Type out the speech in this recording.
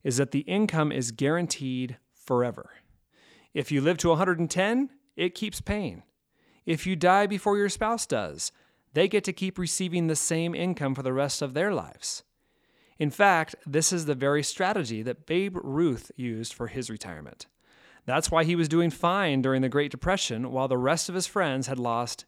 is that the income is guaranteed forever. If you live to 110, it keeps paying. If you die before your spouse does, they get to keep receiving the same income for the rest of their lives. In fact, this is the very strategy that Babe Ruth used for his retirement. That's why he was doing fine during the Great Depression while the rest of his friends had lost